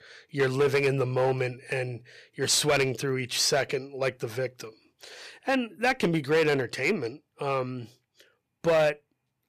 you're living in the moment and you're sweating through each second like the victim. And that can be great entertainment. Um, but